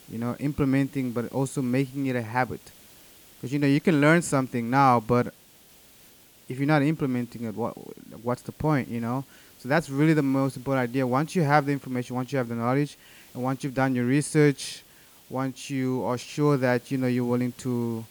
You know, implementing but also making it a habit because you know you can learn something now, but if you're not implementing it, what, what's the point, you know? So that's really the most important idea. Once you have the information, once you have the knowledge, and once you've done your research, once you are sure that, you know, you're willing to